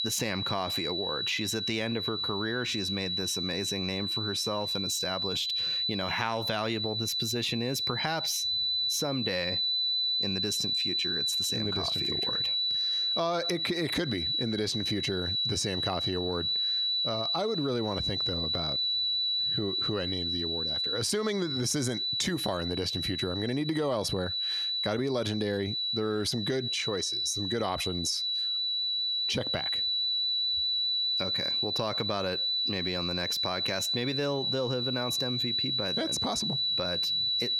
the Sam Coffee Award. She's at the end of her career. She's made this amazing name for herself and established, you know, how valuable this position is. Perhaps someday, in the distant future, it's the Sam the Coffee Award. Uh, it, it could be in the distant future the Sam Coffee Award. Uh, I would really want to think though about who who I named the award after. Assuming that this isn't too far in the distant future, I'm going to need to go elsewhere. Got to be legendary. There are some good choices, some good options. Check back. Okay. We'll talk about it maybe on the next podcast. Maybe they'll they'll have announced MVP by then. That's possible. But it,